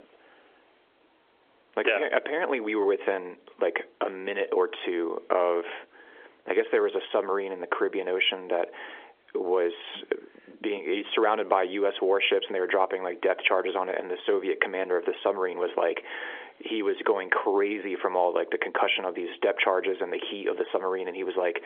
Like yeah. appa- apparently, we were within like a minute or two of. I guess there was a submarine in the Caribbean Ocean that was being he's surrounded by US warships and they were dropping like depth charges on it and the Soviet commander of the submarine was like he was going crazy from all like the concussion of these depth charges and the heat of the submarine and he was like